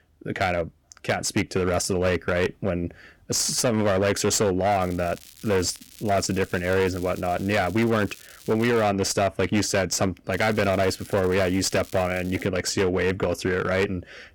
kind of can't speak to the rest of the lake. Right when some of our lakes are so long that there's. Lots of different areas and whatnot, and yeah, we weren't when we were on the stuff like you said. Some like I've been on ice before. Where, yeah, you step on it and you can like see a wave go through it, right? And